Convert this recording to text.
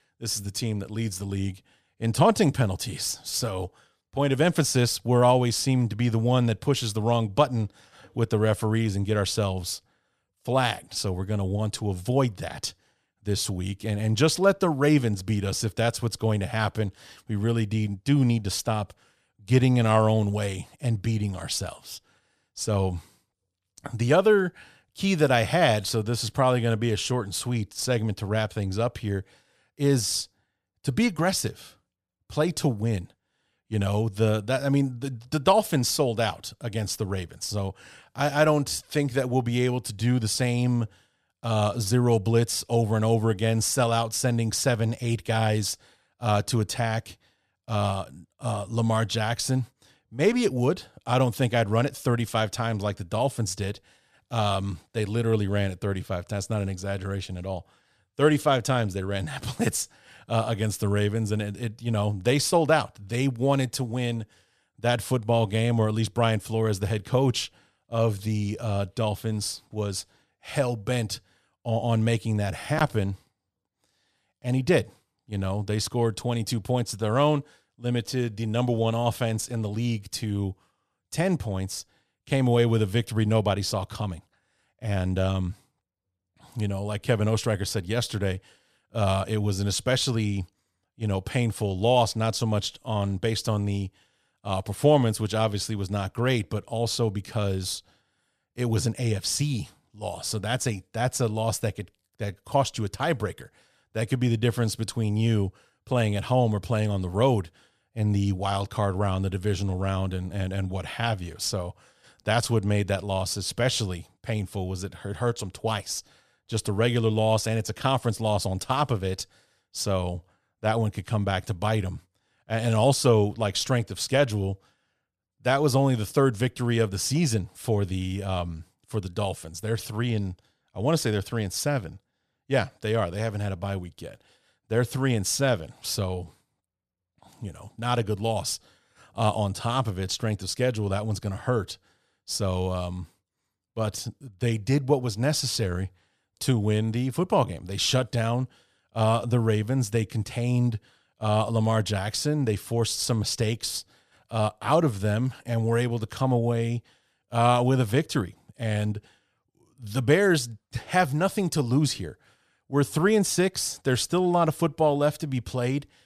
this is the team that leads the league in taunting penalties. So point of emphasis, we're always seemed to be the one that pushes the wrong button. With the referees and get ourselves flagged. So, we're going to want to avoid that this week and, and just let the Ravens beat us if that's what's going to happen. We really do need to stop getting in our own way and beating ourselves. So, the other key that I had, so this is probably going to be a short and sweet segment to wrap things up here, is to be aggressive, play to win. You know, the, that, I mean, the, the Dolphins sold out against the Ravens. So I, I don't think that we'll be able to do the same uh, zero blitz over and over again, sell out, sending seven, eight guys uh, to attack uh, uh, Lamar Jackson. Maybe it would. I don't think I'd run it 35 times like the Dolphins did. Um, they literally ran it 35 times. That's not an exaggeration at all. 35 times they ran that blitz. Uh, against the ravens and it, it you know they sold out they wanted to win that football game or at least brian flores the head coach of the uh, dolphins was hell-bent on, on making that happen and he did you know they scored 22 points of their own limited the number one offense in the league to 10 points came away with a victory nobody saw coming and um you know like kevin o'striker said yesterday uh, it was an especially, you know, painful loss. Not so much on based on the uh, performance, which obviously was not great, but also because it was an AFC loss. So that's a that's a loss that could that cost you a tiebreaker. That could be the difference between you playing at home or playing on the road in the wild card round, the divisional round, and and, and what have you. So that's what made that loss especially painful. Was it hurt, hurts them twice? Just a regular loss, and it's a conference loss on top of it. So that one could come back to bite them, and also like strength of schedule. That was only the third victory of the season for the um, for the Dolphins. They're three and I want to say they're three and seven. Yeah, they are. They haven't had a bye week yet. They're three and seven. So you know, not a good loss. Uh, on top of it, strength of schedule. That one's going to hurt. So, um, but they did what was necessary. To win the football game, they shut down uh, the Ravens. They contained uh, Lamar Jackson. They forced some mistakes uh, out of them and were able to come away uh, with a victory. And the Bears have nothing to lose here. We're three and six. There's still a lot of football left to be played,